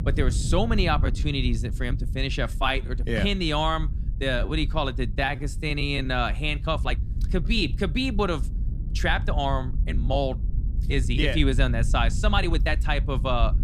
But there were so many opportunities that for him to finish a fight or to yeah. pin the arm. The what do you call it? The Dagestanian, uh handcuff, like Khabib. Khabib would have trapped the arm and mauled Izzy yeah. if he was on that side. Somebody with that type of uh,